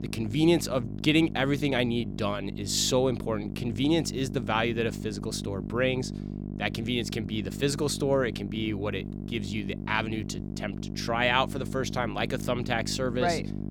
the convenience of getting everything i need done is so important convenience is the value that a physical store brings that convenience can be the physical store it can be what it gives you the avenue to attempt to try out for the first time like a thumbtack service right.